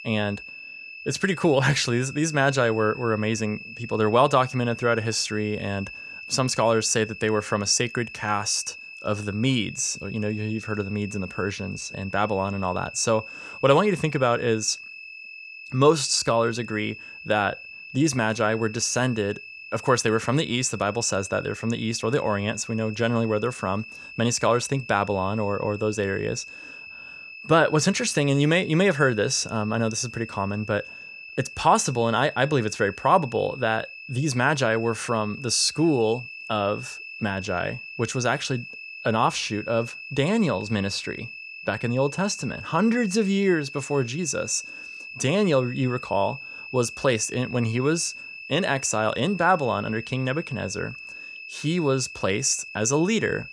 and it's pretty cool actually these magi were, were amazing people they're well documented throughout history and some scholars say that they were from a sacred caste of the medes you know you've heard of the medes and the persians and babylon and all that so what i want you to think about is most scholars agree that these magi were descended of course they were from the east the bible says that they're from the east or the orient so we know generally where they're from many scholars think babylon or, or those areas but what's interesting and you may, you may have heard this um, i know this is pretty common but it's possible and i, I believe it's very probable that these magi were from the school of Magi, which was actually an offshoot of Daniel's ministry back in the Old Testament. Hundreds of years before Jesus, Daniel, you recall, was placed in, when he was in exile in Babylon under King Nebuchadnezzar, he was placed as a leader